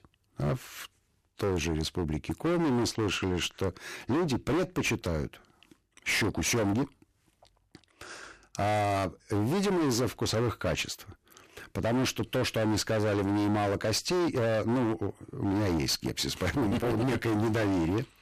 В той же республике Коми мы слышали, что люди предпочитают щуку сёмги, э, видимо, из-за вкусовых качеств. Потому что то, что они сказали, в ней мало костей, э, ну, у меня есть скепсис поэтому некое недоверие.